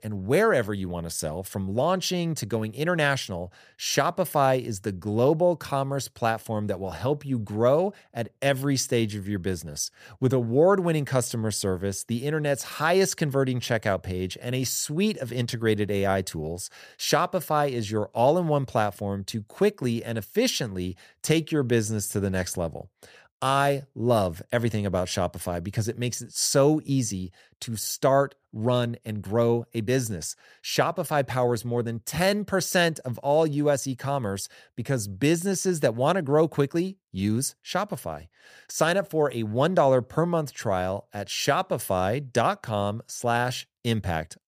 and wherever you want to sell, from launching to going international, Shopify is the global commerce platform that will help you grow at every stage of your business. With award winning customer service, the internet's highest converting checkout page, and a suite of integrated AI tools shopify is your all-in-one platform to quickly and efficiently take your business to the next level i love everything about shopify because it makes it so easy to start run and grow a business shopify powers more than 10% of all us e-commerce because businesses that want to grow quickly use shopify sign up for a $1 per month trial at shopify.com slash impact